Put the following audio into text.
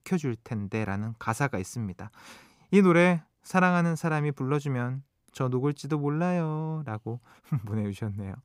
텐데라는 가사가 있습니다. 이 노래 사랑하는 사람이 불러주면 저 녹을지도 몰라요라고 보내주셨네요.